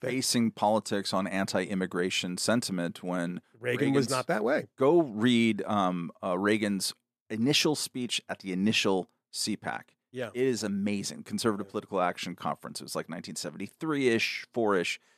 Facing that... politics on anti-immigration sentiment when Reagan Reagan's, was not that way. Go read um, uh, Reagan's initial speech at the initial CPAC. Yeah. It is amazing. Conservative yeah. Political Action Conference. It was like 1973-ish, four-ish